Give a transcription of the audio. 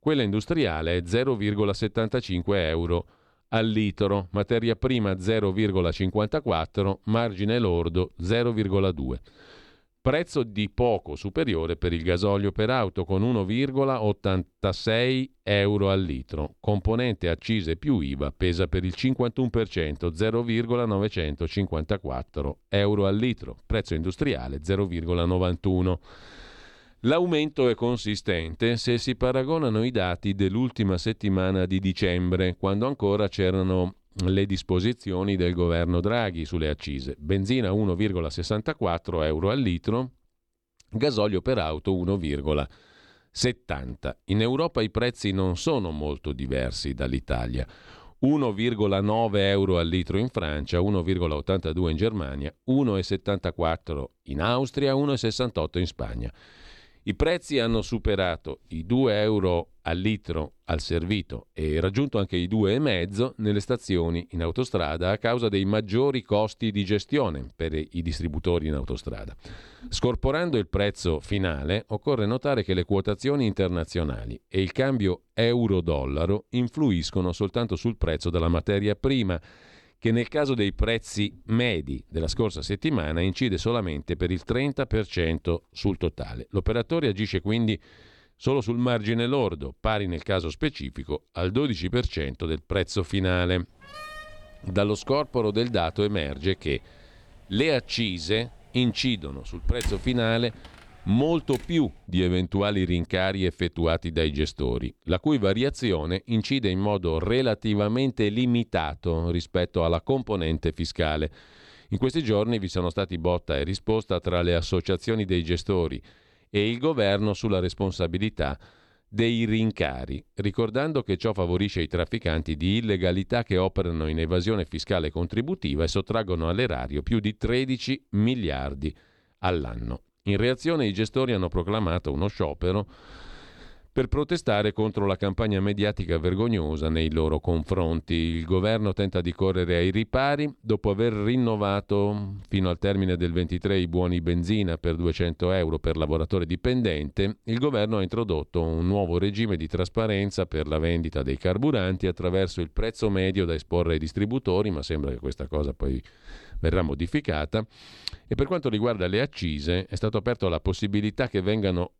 Quella industriale è 0,75 euro al litro, materia prima 0,54, margine lordo 0,2. Prezzo di poco superiore per il gasolio per auto con 1,86 euro al litro. Componente accise più IVA pesa per il 51% 0,954 euro al litro. Prezzo industriale 0,91. L'aumento è consistente se si paragonano i dati dell'ultima settimana di dicembre, quando ancora c'erano le disposizioni del governo Draghi sulle accise, benzina 1,64 euro al litro, gasolio per auto 1,70. In Europa i prezzi non sono molto diversi dall'Italia, 1,9 euro al litro in Francia, 1,82 in Germania, 1,74 in Austria, 1,68 in Spagna. I prezzi hanno superato i 2 euro al litro al servito e raggiunto anche i 2,5 nelle stazioni in autostrada a causa dei maggiori costi di gestione per i distributori in autostrada. Scorporando il prezzo finale occorre notare che le quotazioni internazionali e il cambio euro-dollaro influiscono soltanto sul prezzo della materia prima che nel caso dei prezzi medi della scorsa settimana incide solamente per il 30% sul totale. L'operatore agisce quindi solo sul margine lordo, pari nel caso specifico al 12% del prezzo finale. Dallo scorporo del dato emerge che le accise incidono sul prezzo finale molto più di eventuali rincari effettuati dai gestori, la cui variazione incide in modo relativamente limitato rispetto alla componente fiscale. In questi giorni vi sono stati botta e risposta tra le associazioni dei gestori e il governo sulla responsabilità dei rincari, ricordando che ciò favorisce i trafficanti di illegalità che operano in evasione fiscale contributiva e sottraggono all'erario più di 13 miliardi all'anno. In reazione i gestori hanno proclamato uno sciopero per protestare contro la campagna mediatica vergognosa nei loro confronti. Il governo tenta di correre ai ripari. Dopo aver rinnovato fino al termine del 23 i buoni benzina per 200 euro per lavoratore dipendente, il governo ha introdotto un nuovo regime di trasparenza per la vendita dei carburanti attraverso il prezzo medio da esporre ai distributori, ma sembra che questa cosa poi... Verrà modificata e, per quanto riguarda le accise, è stato aperto la possibilità che vengano